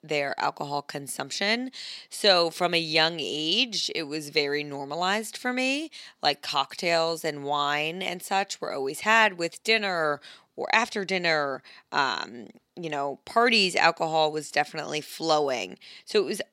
their alcohol consumption. So, from a young age, it was very normalized for me. Like, cocktails and wine and such were always had with dinner or after dinner um, you know parties alcohol was definitely flowing so it was